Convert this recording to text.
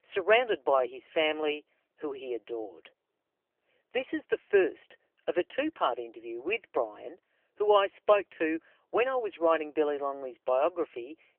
surrounded by his family who he adored. This is the first of a two part interview with Brian, who I spoke to when I was writing Billy Longley's biography